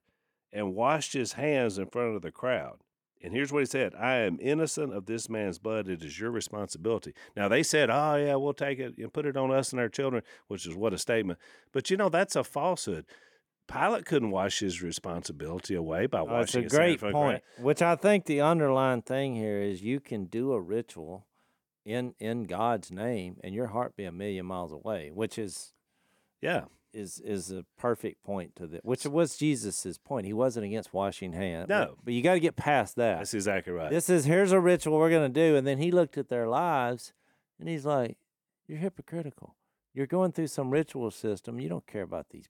and washed his hands in front of the crowd. And here's what he said: "I am innocent of this man's blood. It is your responsibility." Now they said, "Oh yeah, we'll take it and put it on us and our children," which is what a statement. But you know that's a falsehood. Pilate couldn't wash his responsibility away by washing. That's oh, a his great point, Which I think the underlying thing here is you can do a ritual. In in God's name, and your heart be a million miles away, which is, yeah, is is a perfect point to the which was Jesus's point. He wasn't against washing hands, no, but, but you got to get past that. That's exactly right. This is here's a ritual we're gonna do, and then he looked at their lives, and he's like, "You're hypocritical." You're going through some ritual system, you don't care about